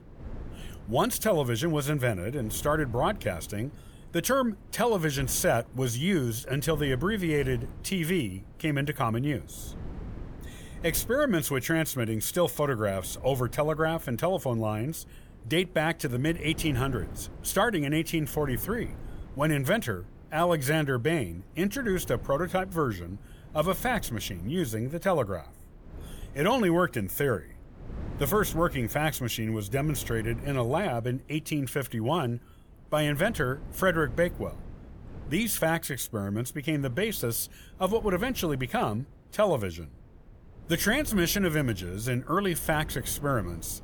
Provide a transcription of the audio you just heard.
Once television was invented and started broadcasting, the term television set was used until the abbreviated TV came into common use. Experiments with transmitting still photographs over telegraph and telephone lines. Date back to the mid-1800s, starting in 1843, when inventor Alexander Bain introduced a prototype version of a fax machine using the telegraph. It only worked in theory. The first working fax machine was demonstrated in a lab in 1851 by inventor Frederick Bakewell. These fax experiments became the basis of what would eventually become television. The transmission of images in early fax experiments